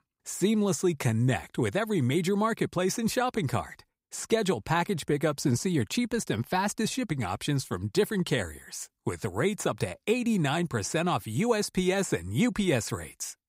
seamlessly connect with every major marketplace and shopping cart. Schedule package pickups and see your cheapest and fastest shipping options from different carriers. With rates up to 89% off USPS and UPS rates.